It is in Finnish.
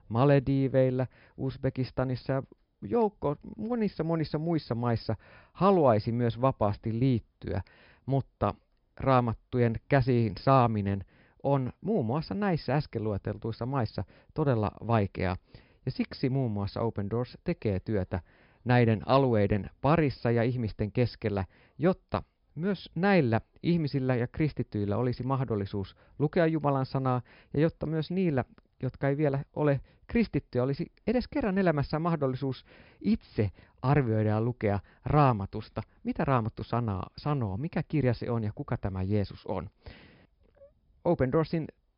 Malediiveillä, Uzbekistanissa ja joukko monissa monissa muissa maissa haluaisi myös vapaasti liittyä, mutta raamattujen käsiin saaminen on muun muassa näissä äsken lueteltuissa maissa todella vaikeaa. Ja siksi muun muassa Open Doors tekee työtä näiden alueiden parissa ja ihmisten keskellä, jotta myös näillä ihmisillä ja kristityillä olisi mahdollisuus lukea Jumalan sanaa ja jotta myös niillä jotka ei vielä ole kristittyä, olisi edes kerran elämässä mahdollisuus itse arvioida ja lukea raamatusta. Mitä raamattu sanaa, sanoo, mikä kirja se on ja kuka tämä Jeesus on. Open Doorsin